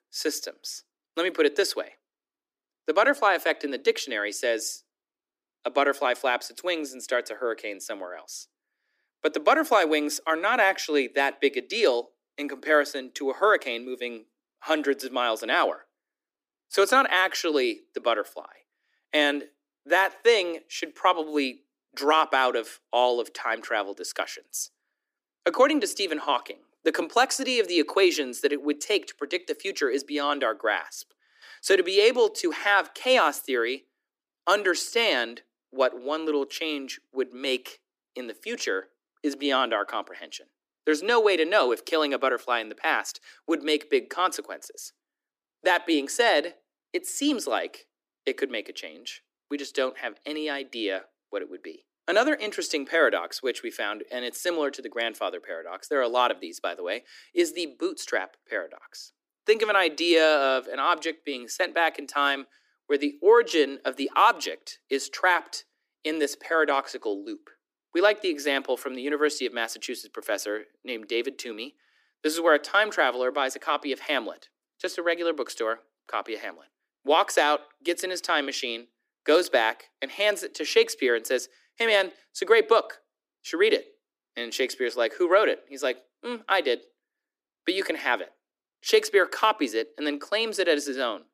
systems. Let me put it this way The butterfly effect in the dictionary says a butterfly flaps its wings and starts a hurricane somewhere else. But the butterfly wings are not actually that big a deal in comparison to a hurricane moving hundreds of miles an hour. So it's not actually the butterfly. And that thing should probably drop out of all of time travel discussions. According to Stephen Hawking, the complexity of the equations that it would take to predict the future is beyond our grasp. So, to be able to have chaos theory understand what one little change would make in the future is beyond our comprehension. There's no way to know if killing a butterfly in the past would make big consequences. That being said, it seems like. It could make a change. We just don't have any idea what it would be. Another interesting paradox, which we found, and it's similar to the grandfather paradox, there are a lot of these, by the way, is the bootstrap paradox. Think of an idea of an object being sent back in time where the origin of the object is trapped in this paradoxical loop. We like the example from the University of Massachusetts professor named David Toomey. This is where a time traveler buys a copy of Hamlet, just a regular bookstore copy of Hamlet. Walks out, gets in his time machine, goes back, and hands it to Shakespeare and says, Hey man, it's a great book. You should read it. And Shakespeare's like, Who wrote it? He's like, mm, I did. But you can have it. Shakespeare copies it and then claims it as his own.